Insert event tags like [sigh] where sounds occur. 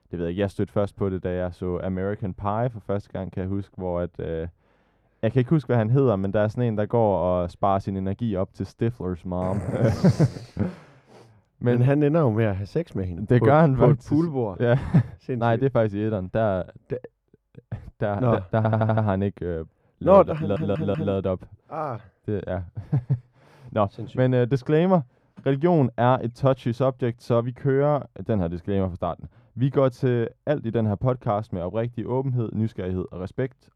Det ved jeg ikke, jeg stødte først på det, da jeg så American Pie for første gang, kan jeg huske, hvor at... Uh, jeg kan ikke huske, hvad han hedder, men der er sådan en, der går og sparer sin energi op til Stifler's mom. [laughs] Men, Men han ender jo med at have sex med hende. Det på et, gør han på et, et poolbord. Ja. [laughs] [laughs] Nej, det er faktisk i etteren. Der, der, no. der, der har han ikke øh, ladet, no, der, op, ladet op. Ah. Det er. [laughs] Nå. Men uh, disclaimer, religion er et touchy subject, så vi kører den her disclaimer fra starten. Vi går til alt i den her podcast med oprigtig åbenhed, nysgerrighed og respekt.